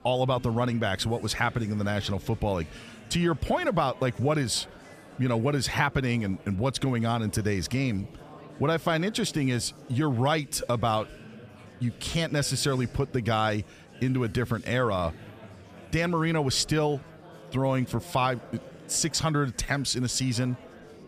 all about the running backs, and what was happening in the National Football League. To your point about like what is you know, what is happening and, and what's going on in today's game, what I find interesting is you're right about you can't necessarily put the guy into a different era. Dan Marino was still throwing for five, six hundred attempts in a season.